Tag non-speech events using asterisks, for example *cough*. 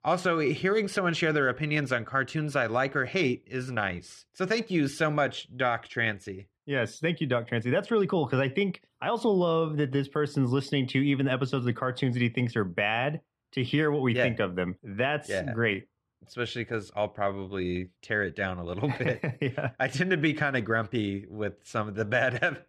also, hearing someone share their opinions on cartoons i like or hate is nice. so thank you so much, doc trancy. yes, thank you, doc trancy. that's really cool because i think i also love that this person's listening to even the episodes of the cartoons that he thinks are bad. To hear what we yeah. think of them, that's yeah. great. Especially because I'll probably tear it down a little bit. *laughs* yeah. I tend to be kind of grumpy with some of the bad